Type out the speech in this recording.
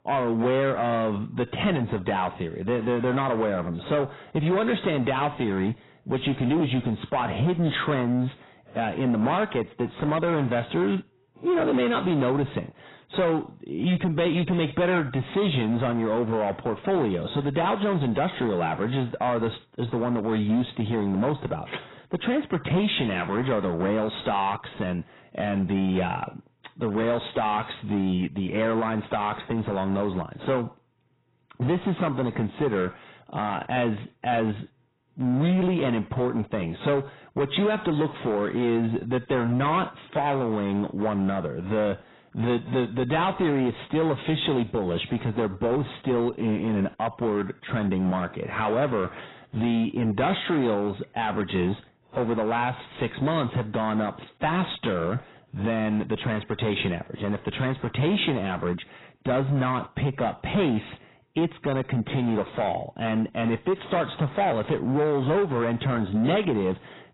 are aware of the tenants of Dow theory they're, they're, they're not aware of them so if you understand Dow theory what you can do is you can spot hidden trends uh, in the markets that some other investors you know they may not be noticing so you can be, you can make better decisions on your overall portfolio so the Dow Jones industrial average is are the, is the one that we're used to hearing the most about the transportation average are the rail stocks and and the uh, the rail stocks, the the airline stocks, things along those lines. So, this is something to consider uh, as as really an important thing. So, what you have to look for is that they're not following one another. the the The, the Dow theory is still officially bullish because they're both still in, in an upward trending market. However, the industrials averages over the last six months have gone up faster. Than the transportation average. And if the transportation average does not pick up pace, it's going to continue to fall. And, and if it starts to fall, if it rolls over and turns negative,